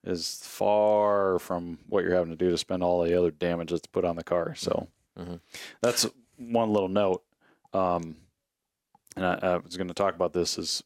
is far from what you're having to do to spend all the other damage that's put on the car. So mm-hmm. that's one little note. Um, and I, I was going to talk about this is